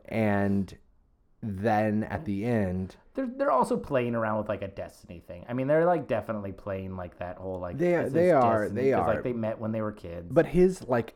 And then at the end, they're, they're also playing around with like a destiny thing. I mean, they're like definitely playing like that whole, like they, this they are, destiny they are like they met when they were kids, but his like,